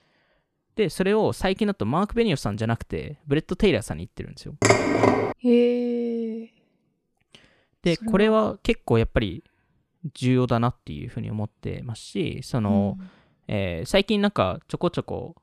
で、それを最近だと、マーク・ベニオさんじゃなくて、ブレッドテイラーさんに行ってるんですよ。えー、で、これは結構、やっぱり、重要だなっていうふうに思ってますしその、うんえー、最近なんかちょこちょこ